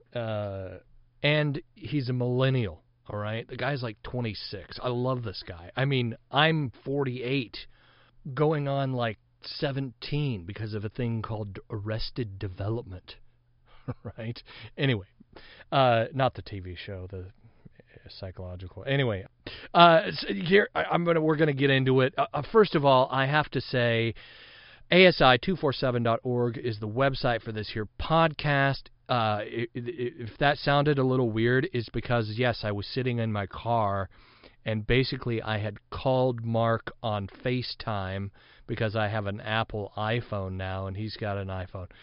uh and he's a millennial all right the guy's like 26 i love this guy i mean i'm 48 going on like 17 because of a thing called arrested development, right? Anyway, uh, not the TV show, the psychological, anyway. Uh, so here, I'm gonna we're gonna get into it. Uh, first of all, I have to say asi247.org is the website for this here podcast. Uh, if that sounded a little weird, is because, yes, I was sitting in my car. And basically, I had called Mark on FaceTime because I have an Apple iPhone now, and he's got an iPhone.